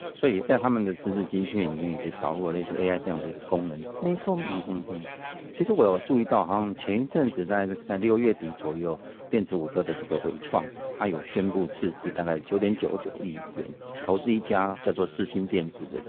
所以在他们的自制晶片领域也导入了类似 AI 这样的一个功能。没错，没错。嗯哼哼其实我有注意到，好像前一阵子大概是在六月底左右，电子五哥的这个伟创，他有宣布斥资大概九点九九亿元，投资一家叫做世星电子的